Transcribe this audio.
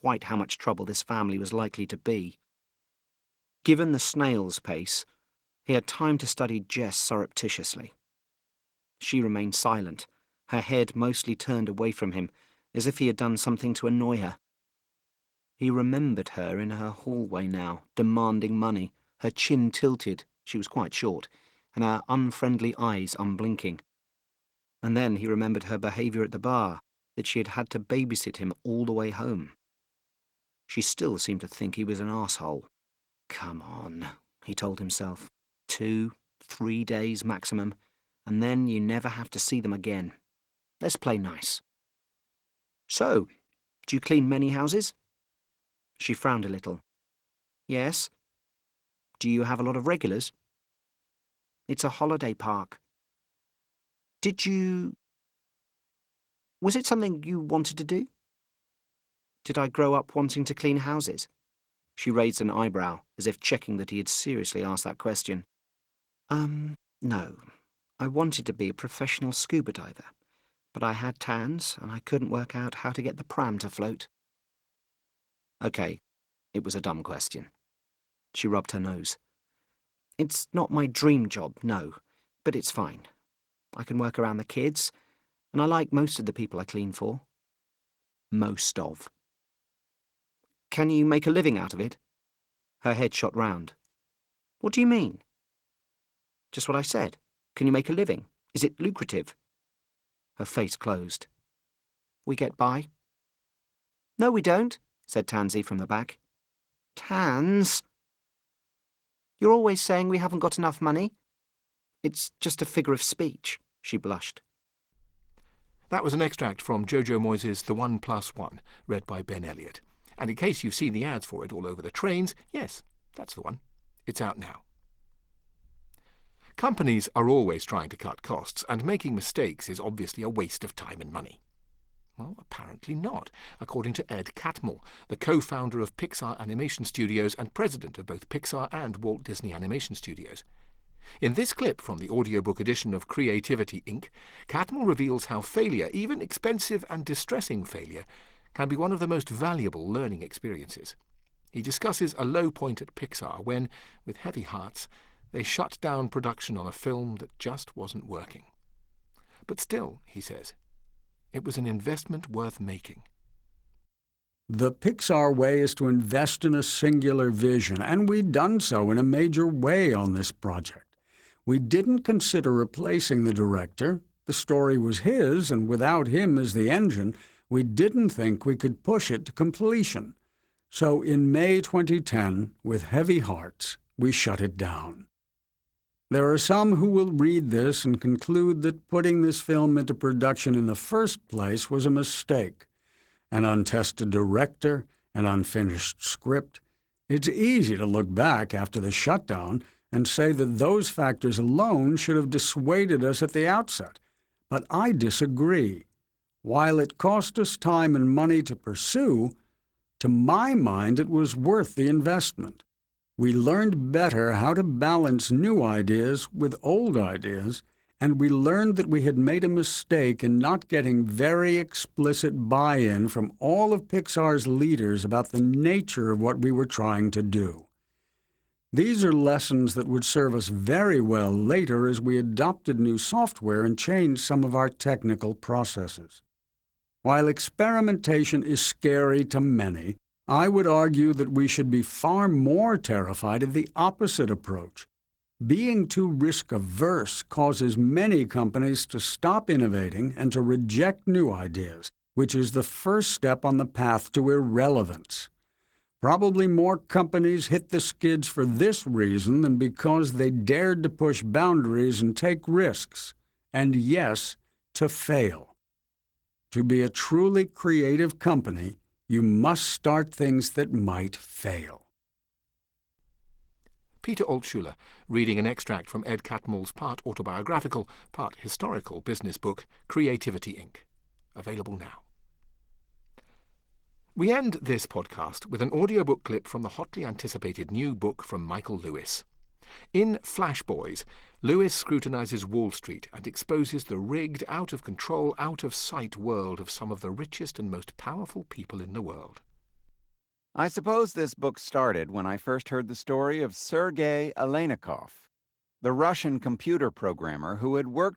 how much trouble this family was likely to be. Given the snail's pace, he had time to study Jess surreptitiously. She remained silent, her head mostly turned away from him, as if he had done something to annoy her. He remembered her in her hallway now, demanding money, her chin tilted. She was quite short and her unfriendly eyes unblinking and then he remembered her behavior at the bar that she had had to babysit him all the way home she still seemed to think he was an asshole come on he told himself two three days maximum and then you never have to see them again let's play nice so do you clean many houses she frowned a little yes do you have a lot of regulars it's a holiday park. Did you. Was it something you wanted to do? Did I grow up wanting to clean houses? She raised an eyebrow as if checking that he had seriously asked that question. Um, no. I wanted to be a professional scuba diver, but I had tans and I couldn't work out how to get the pram to float. Okay. It was a dumb question. She rubbed her nose. It's not my dream job, no, but it's fine. I can work around the kids, and I like most of the people I clean for. Most of. Can you make a living out of it? Her head shot round. What do you mean? Just what I said. Can you make a living? Is it lucrative? Her face closed. We get by? No, we don't, said Tansy from the back. Tans? You're always saying we haven't got enough money. It's just a figure of speech," she blushed. That was an extract from Jojo Moyes' The One Plus One, read by Ben Elliot. And in case you've seen the ads for it all over the trains, yes, that's the one. It's out now. Companies are always trying to cut costs and making mistakes is obviously a waste of time and money. Well, apparently not, according to Ed Catmull, the co founder of Pixar Animation Studios and president of both Pixar and Walt Disney Animation Studios. In this clip from the audiobook edition of Creativity Inc., Catmull reveals how failure, even expensive and distressing failure, can be one of the most valuable learning experiences. He discusses a low point at Pixar when, with heavy hearts, they shut down production on a film that just wasn't working. But still, he says, it was an investment worth making. The Pixar way is to invest in a singular vision, and we'd done so in a major way on this project. We didn't consider replacing the director. The story was his, and without him as the engine, we didn't think we could push it to completion. So in May 2010, with heavy hearts, we shut it down. There are some who will read this and conclude that putting this film into production in the first place was a mistake. An untested director, an unfinished script. It's easy to look back after the shutdown and say that those factors alone should have dissuaded us at the outset. But I disagree. While it cost us time and money to pursue, to my mind it was worth the investment. We learned better how to balance new ideas with old ideas, and we learned that we had made a mistake in not getting very explicit buy in from all of Pixar's leaders about the nature of what we were trying to do. These are lessons that would serve us very well later as we adopted new software and changed some of our technical processes. While experimentation is scary to many, I would argue that we should be far more terrified of the opposite approach. Being too risk averse causes many companies to stop innovating and to reject new ideas, which is the first step on the path to irrelevance. Probably more companies hit the skids for this reason than because they dared to push boundaries and take risks, and yes, to fail. To be a truly creative company, you must start things that might fail. Peter Altschuler, reading an extract from Ed Catmull's part autobiographical, part historical business book, Creativity Inc., available now. We end this podcast with an audiobook clip from the hotly anticipated new book from Michael Lewis. In Flash Boys, Lewis scrutinizes Wall Street and exposes the rigged, out of control, out of sight world of some of the richest and most powerful people in the world. I suppose this book started when I first heard the story of Sergei Aleinikov, the Russian computer programmer who had